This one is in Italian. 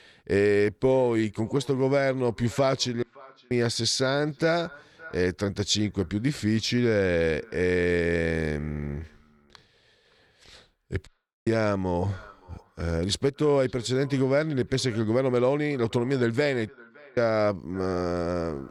Poi con questo governo più facile l'autonomia: 60%, e 35% più difficile. E, e poi abbiamo. Eh, rispetto ai precedenti governi, le pensa che il governo Meloni l'autonomia del Veneto sia, eh,